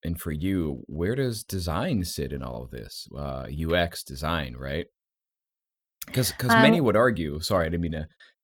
and for you where does design sit in all of this uh ux design right because cause um, many would argue sorry i didn't mean to